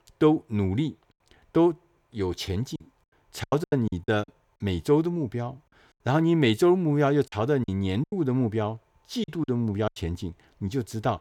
都努力，都有前进，朝着你的每周的目标，然后你每周的目标又朝着你年度的目标、季度的目标前进，你就知道